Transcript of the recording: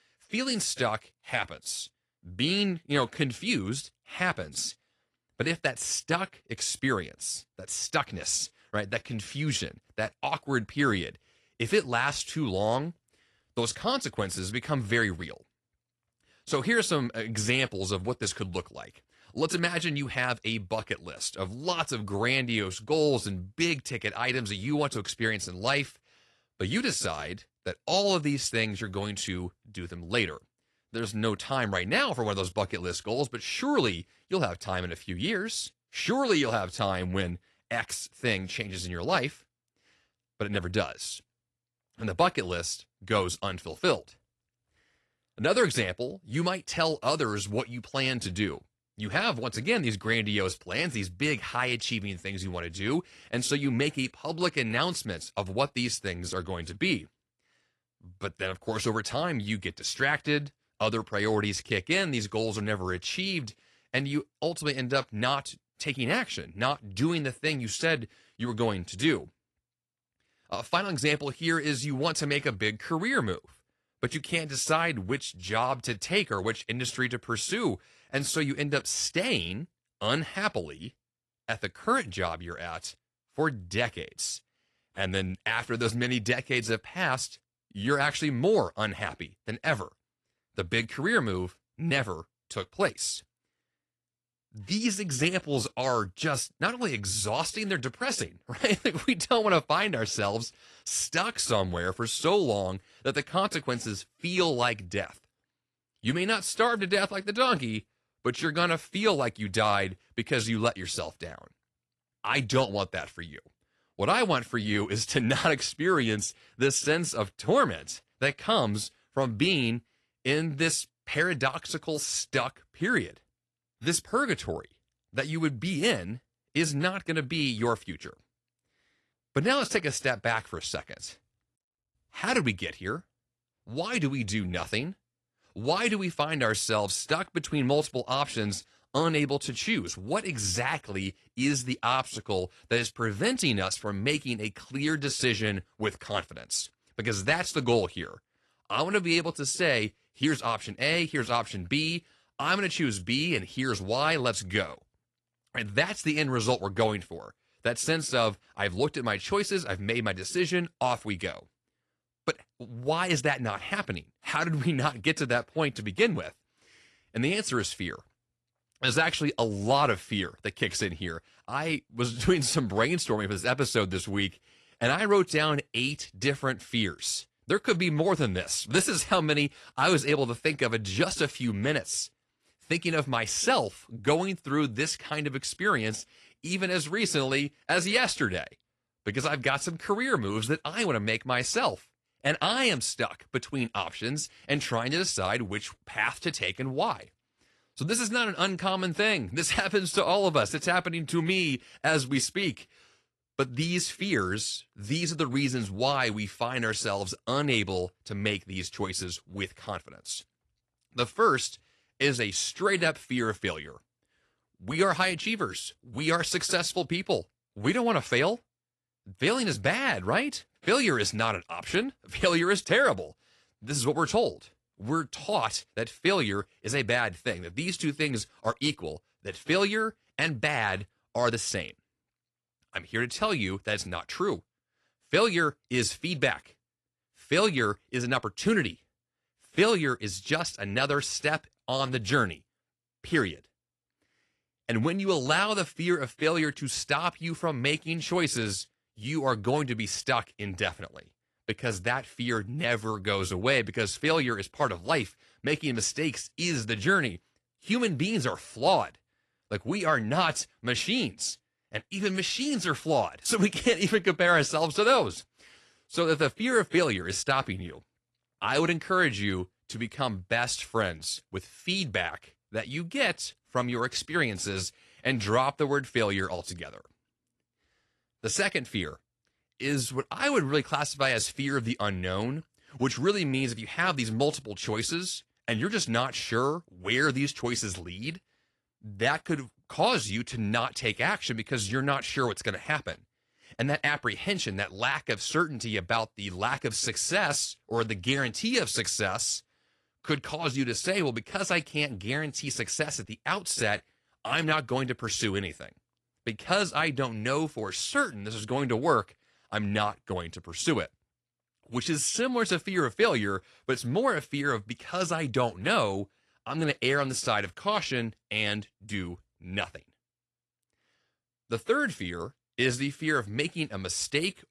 Feeling stuck happens being, you know, confused happens. But if that stuck experience, that stuckness, right, that confusion, that awkward period, if it lasts too long, those consequences become very real. So here are some examples of what this could look like. Let's imagine you have a bucket list of lots of grandiose goals and big ticket items that you want to experience in life, but you decide that all of these things you're going to do them later. There's no time right now for one of those bucket list goals, but surely you'll have time in a few years. Surely you'll have time when X thing changes in your life, but it never does. And the bucket list goes unfulfilled. Another example you might tell others what you plan to do. You have, once again, these grandiose plans, these big, high achieving things you want to do. And so you make a public announcement of what these things are going to be. But then, of course, over time, you get distracted. Other priorities kick in, these goals are never achieved, and you ultimately end up not taking action, not doing the thing you said you were going to do. A final example here is you want to make a big career move, but you can't decide which job to take or which industry to pursue. And so you end up staying unhappily at the current job you're at for decades. And then after those many decades have passed, you're actually more unhappy than ever. The big career move never took place. These examples are just not only exhausting, they're depressing, right? Like we don't want to find ourselves stuck somewhere for so long that the consequences feel like death. You may not starve to death like the donkey, but you're going to feel like you died because you let yourself down. I don't want that for you. What I want for you is to not experience this sense of torment that comes from being. In this paradoxical stuck period, this purgatory that you would be in is not going to be your future. But now let's take a step back for a second. How did we get here? Why do we do nothing? Why do we find ourselves stuck between multiple options, unable to choose? What exactly is the obstacle that is preventing us from making a clear decision with confidence? Because that's the goal here. I want to be able to say, Here's option A. Here's option B. I'm going to choose B, and here's why. Let's go. And that's the end result we're going for. That sense of I've looked at my choices, I've made my decision, off we go. But why is that not happening? How did we not get to that point to begin with? And the answer is fear. There's actually a lot of fear that kicks in here. I was doing some brainstorming for this episode this week, and I wrote down eight different fears. There could be more than this. This is how many I was able to think of in just a few minutes, thinking of myself going through this kind of experience even as recently as yesterday, because I've got some career moves that I want to make myself. And I am stuck between options and trying to decide which path to take and why. So, this is not an uncommon thing. This happens to all of us, it's happening to me as we speak. But these fears, these are the reasons why we find ourselves unable to make these choices with confidence. The first is a straight up fear of failure. We are high achievers, we are successful people. We don't want to fail. Failing is bad, right? Failure is not an option. Failure is terrible. This is what we're told. We're taught that failure is a bad thing, that these two things are equal, that failure and bad are the same. I'm here to tell you that it's not true. Failure is feedback. Failure is an opportunity. Failure is just another step on the journey, period. And when you allow the fear of failure to stop you from making choices, you are going to be stuck indefinitely because that fear never goes away because failure is part of life. Making mistakes is the journey. Human beings are flawed, like, we are not machines and even machines are flawed so we can't even compare ourselves to those so that the fear of failure is stopping you i would encourage you to become best friends with feedback that you get from your experiences and drop the word failure altogether the second fear is what i would really classify as fear of the unknown which really means if you have these multiple choices and you're just not sure where these choices lead that could cause you to not take action because you're not sure what's going to happen. And that apprehension, that lack of certainty about the lack of success or the guarantee of success could cause you to say, well because I can't guarantee success at the outset, I'm not going to pursue anything. Because I don't know for certain this is going to work, I'm not going to pursue it. Which is similar to fear of failure, but it's more a fear of because I don't know, I'm going to err on the side of caution and do Nothing. The third fear is the fear of making a mistake